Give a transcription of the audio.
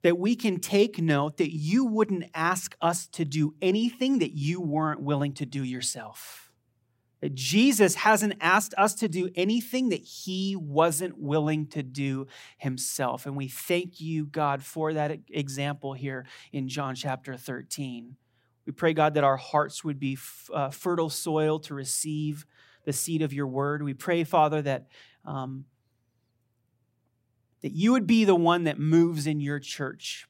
that we can take note that you wouldn't ask us to do anything that you weren't willing to do yourself. Jesus hasn't asked us to do anything that he wasn't willing to do himself. and we thank you, God, for that example here in John chapter thirteen. We pray God that our hearts would be f- uh, fertile soil to receive the seed of your word. We pray Father that um, that you would be the one that moves in your church,